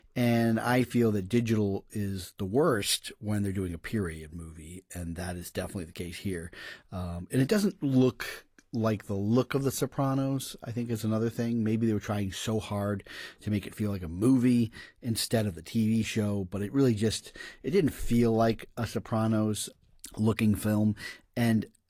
And I feel that digital is the worst when they're doing a period movie, and that is definitely the case here. Um, and it doesn't look – like the look of the Sopranos I think is another thing maybe they were trying so hard to make it feel like a movie instead of the TV show but it really just it didn't feel like a Sopranos looking film and